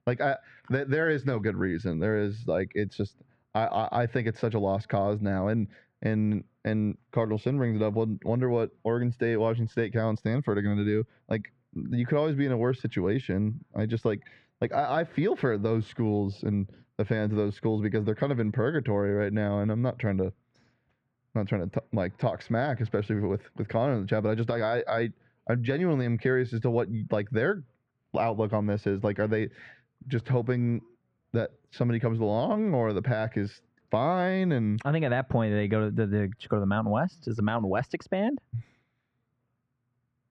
Like I th- there is no good reason. There is like it's just I, I think it's such a lost cause now. And and and Cardinal Sin brings it up. wonder what Oregon State, Washington State, Cal and Stanford are gonna do. Like you could always be in a worse situation. I just like like I, I feel for those schools and the fans of those schools because they're kind of in purgatory right now and I'm not trying to I'm not trying to t- like talk smack, especially with with Connor in the chat. But I just like I I I genuinely am curious as to what like their outlook on this is. Like, are they just hoping that somebody comes along, or the pack is fine? And I think at that point they go to the, they go to the Mountain West. Does the Mountain West expand?